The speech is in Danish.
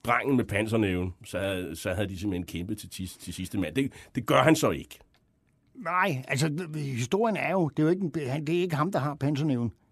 drengen med pansernæven, så, så havde de simpelthen kæmpet til, tis, til, sidste mand. Det, det, gør han så ikke. Nej, altså historien er jo, det er jo ikke, en, han, det er ikke ham, der har pansernæven.